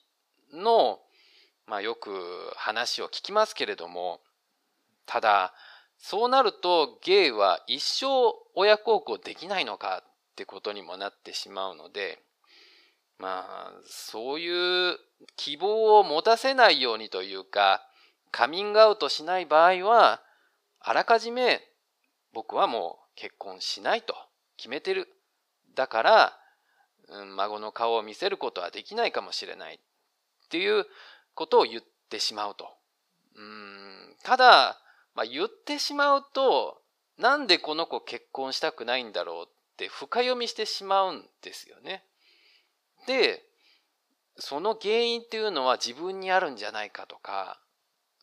の、まあ、よく話を聞きますけれどもただそうなるとゲイは一生親孝行できないのかってことにもなってしまうので、まあ、そういう希望を持たせないようにというか、カミングアウトしない場合は、あらかじめ、僕はもう結婚しないと決めてる。だから、うん、孫の顔を見せることはできないかもしれない。っていうことを言ってしまうと。うただ、まあ、言ってしまうと、なんでこの子結婚したくないんだろう。ですよねでその原因っていうのは自分にあるんじゃないかとか